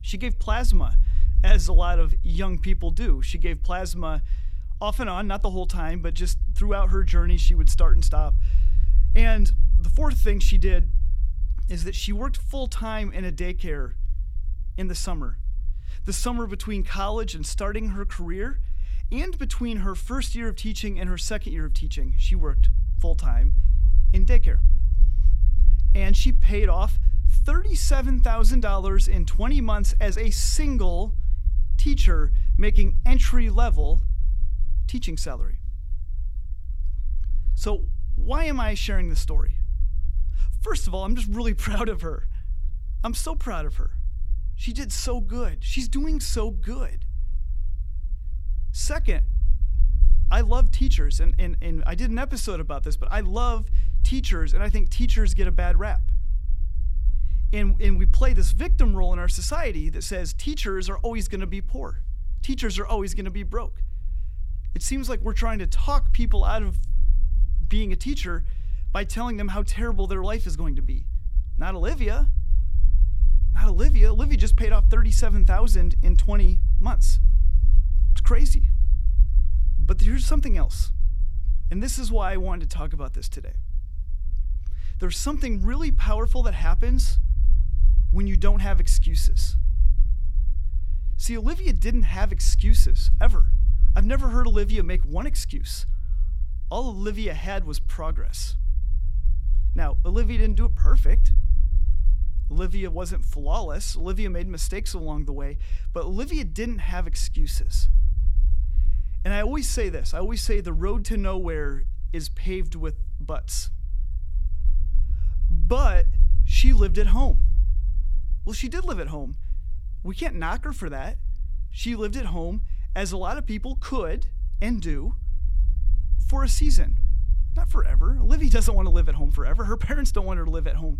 She gave plasma, as a lot of young people do. She gave plasma off and on, not the whole time, but just throughout her journey, she would start and stop. And the fourth thing she did is that she worked full time in a daycare in the summer. The summer between college and starting her career. And between her first year of teaching and her second year of teaching, she worked full time in daycare. And she paid off $37,000 in 20 months as a single teacher making entry level teaching salary. So, why am I sharing this story? First of all, I'm just really proud of her. I'm so proud of her. She did so good, she's doing so good second i love teachers and, and, and i did an episode about this but i love teachers and i think teachers get a bad rap and, and we play this victim role in our society that says teachers are always going to be poor teachers are always going to be broke it seems like we're trying to talk people out of being a teacher by telling them how terrible their life is going to be not olivia not olivia olivia just paid off 37000 in 20 months it's crazy. But there's something else. And this is why I wanted to talk about this today. There's something really powerful that happens when you don't have excuses. See, Olivia didn't have excuses ever. I've never heard Olivia make one excuse. All Olivia had was progress. Now, Olivia didn't do it perfect. Olivia wasn't flawless. Olivia made mistakes along the way, but Olivia didn't have excuses. And I always say this. I always say the road to nowhere is paved with butts. But she lived at home. Well, she did live at home. We can't knock her for that. She lived at home as a lot of people could and do for a season. Not forever. Livy doesn't want to live at home forever. Her parents don't want her to live at home